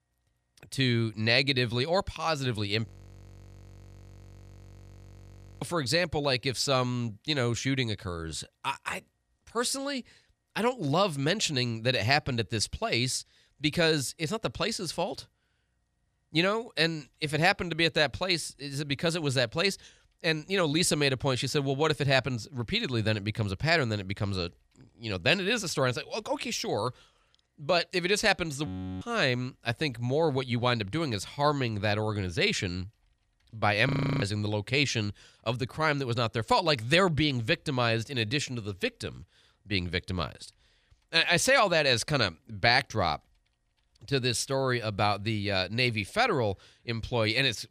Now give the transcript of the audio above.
to negatively or positively impact for example, like if some you know shooting occurs, I, I personally, I don't love mentioning that it happened at this place because it's not the place's fault. You know, and if it happened to be at that place, is it because it was that place? And, you know, Lisa made a point. She said, well, what if it happens repeatedly? Then it becomes a pattern. Then it becomes a, you know, then it is a story. I it's like, well, okay, sure. But if it just happens the time, I think more what you wind up doing is harming that organization by emphasizing the location of the crime that was not their fault. Like they're being victimized in addition to the victim being victimized. I say all that as kind of backdrop. To this story about the uh, Navy Federal employee. And it's